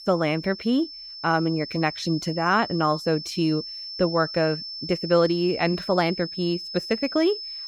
philanthropy. Um, and your connection to that, and also to the work of disability and philanthropy specifically.